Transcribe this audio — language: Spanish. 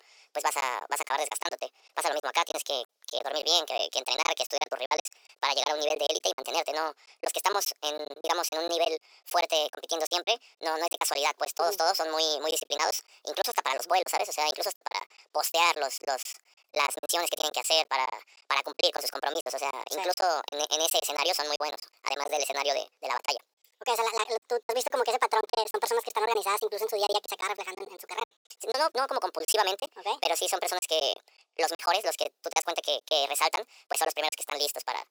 pues vas a, vas a acabar desgastándote. Pasa lo mismo acá, tienes que. Que dormir bien, que, que entrenar, que estudiar a tus rivales, para llegar a un nivel de élite y mantenerte. ¿no? Los que estamos en, digamos, en un nivel fuerte compitiendo siempre, no, no es de casualidad, pues todos, uh-huh. todos son muy, muy disciplinados, incluso hasta para los vuelos, ¿sabes? O sea, incluso hasta para postear los, los, las menciones que tienen que hacer para, para cumplir con sus compromisos. O sea, incluso sí. en, en ese escenario son muy buenos. Además del escenario de, de la batalla. Ok, o sea, la, la, lo, tú, tú has visto como que ese patrón que son personas que están organizadas incluso en su día a día que se acaba reflejando en, en su carrera. No, no, no como compulsivamente, okay. pero sí son personas que los mejores, los que tú te das cuenta que, que resaltan, pues son los primeros que están listos para,